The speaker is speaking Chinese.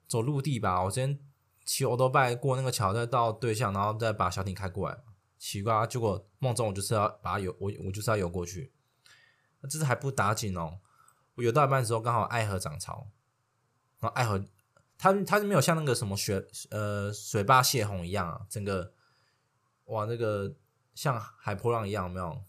走陆地吧，我先骑欧都拜过那个桥，再到对向，然后再把小艇开过来。奇怪，结果梦中我就是要把它游，我我就是要游过去。那、啊、这是还不打紧哦，我游到一半的时候，刚好爱河涨潮，然后爱河，它它是没有像那个什么水呃水坝泄洪一样，啊，整个哇那个像海波浪一样，没有